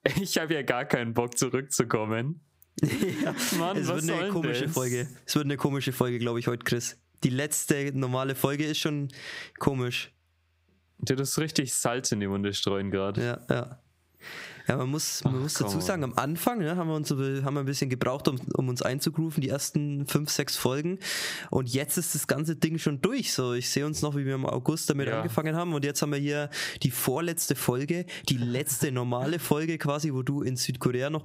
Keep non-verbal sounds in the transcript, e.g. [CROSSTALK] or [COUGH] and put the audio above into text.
ich habe ja gar keinen Bock zurückzukommen ja. man, also es wird eine komische das komische Folge es wird eine komische Folge glaube ich heute Chris die letzte normale Folge ist schon komisch. Du hast richtig Salz in die Wunde streuen gerade. Ja, ja. Ja, man muss, man Ach, muss dazu sagen, am Anfang ja, haben wir uns, haben wir ein bisschen gebraucht, um, um uns einzurufen, die ersten fünf, sechs Folgen. Und jetzt ist das ganze Ding schon durch. So, ich sehe uns noch, wie wir im August damit ja. angefangen haben. Und jetzt haben wir hier die vorletzte Folge, die letzte [LAUGHS] normale Folge quasi, wo du in Südkorea